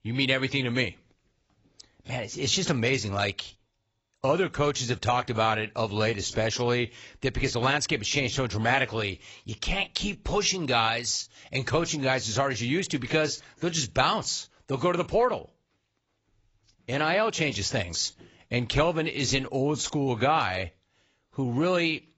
You mean everything to me. Man, it's, it's just amazing. Like other coaches have talked about it of late, especially that because the landscape has changed so dramatically, you can't keep pushing guys and coaching guys as hard as you used to because they'll just bounce, they'll go to the portal. NIL changes things. And Kelvin is an old school guy who really,